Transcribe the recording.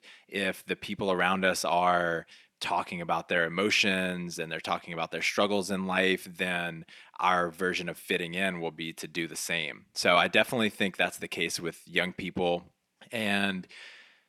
if the people around us are talking about their emotions and they're talking about their struggles in life then our version of fitting in will be to do the same so I definitely think that's the case with young people and